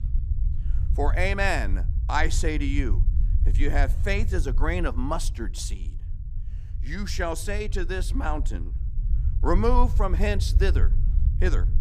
for amen i say to you if you have faith as a grain of mustard seed you shall say to this mountain remove from hence thither hither